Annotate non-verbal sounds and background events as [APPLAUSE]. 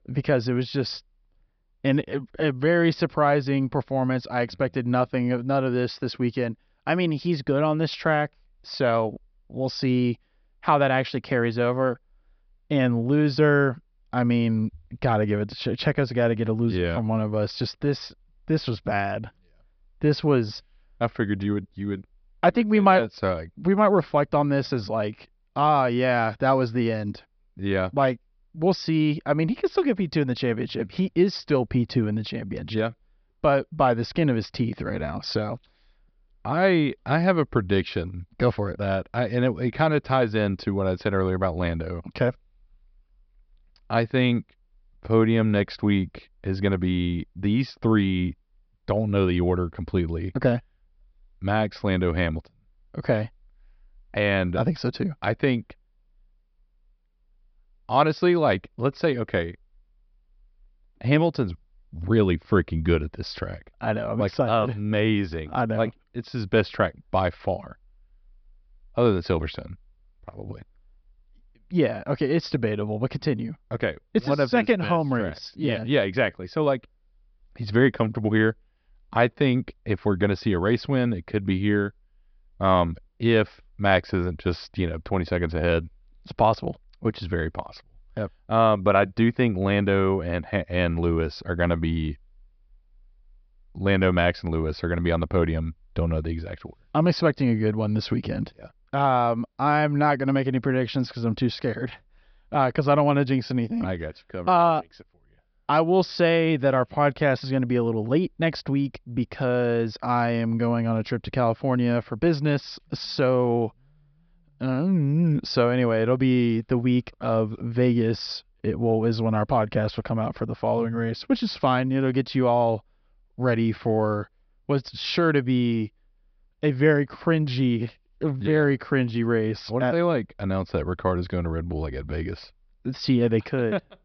because it was just an, a very surprising performance i expected nothing of none of this this weekend i mean he's good on this track so we'll see how that actually carries over and loser i mean gotta give it check out's gotta get a loser yeah. from one of us just this this was bad yeah. this was i figured you would you would I think we might like, we might reflect on this as like ah oh, yeah that was the end yeah like we'll see I mean he can still get P two in the championship he is still P two in the championship Yeah. but by the skin of his teeth right now so I I have a prediction go for it that I, and it, it kind of ties into what I said earlier about Lando okay I think podium next week is going to be these three don't know the order completely okay. Max Lando Hamilton. Okay. And I think so too. I think honestly, like, let's say, okay, Hamilton's really freaking good at this track. I know. I'm like, excited. Amazing. [LAUGHS] I know. Like it's his best track by far. Other than Silverstone, probably. Yeah. Okay. It's debatable, but continue. Okay. It's a second his home race. Yeah. yeah. Yeah, exactly. So like he's very comfortable here. I think if we're going to see a race win, it could be here. Um, if Max isn't just you know twenty seconds ahead, it's possible, which is very possible. Yep. Um, but I do think Lando and and Lewis are going to be Lando, Max, and Lewis are going to be on the podium. Don't know the exact word. I'm expecting a good one this weekend. Yeah, um, I'm not going to make any predictions because I'm too scared. Because uh, I don't want to jinx anything. I got you covered. Uh, jinx it for i will say that our podcast is going to be a little late next week because i am going on a trip to california for business so um, so anyway it'll be the week of vegas it will is when our podcast will come out for the following race which is fine it'll get you all ready for what's sure to be a very cringy a very yeah. cringy race what at, if they like announce that Ricard is going to red bull like at vegas so yeah they could [LAUGHS]